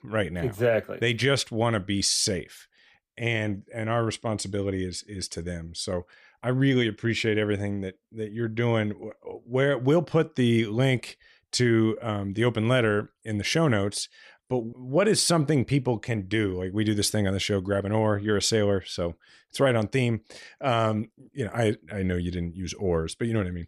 right now. Exactly. They just want to be safe, and and our responsibility is is to them. So I really appreciate everything that that you're doing. Where we'll put the link. To um, the open letter in the show notes, but what is something people can do? Like we do this thing on the show, grab an oar, you're a sailor, so it's right on theme. Um, you know I, I know you didn't use oars, but you know what I mean?